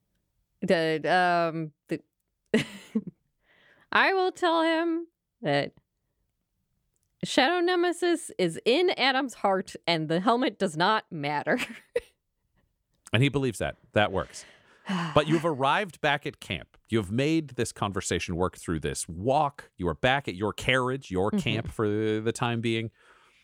Did, um, the I will tell him that. Shadow Nemesis is in Adam's heart, and the helmet does not matter. and he believes that. That works. But you've arrived back at camp. You've made this conversation work through this walk. You are back at your carriage, your mm-hmm. camp for the time being.